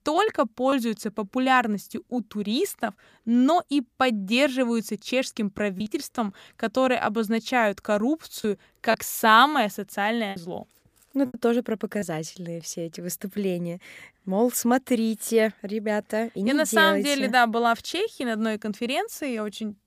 только пользуются популярностью у туристов, но и поддерживаются чешским правительством, которые обозначают коррупцию как самое социальное зло. Ну, это тоже про показательные все эти выступления. Мол, смотрите, ребята, и не я, делайте. Я на самом деле, да, была в Чехии на одной конференции, я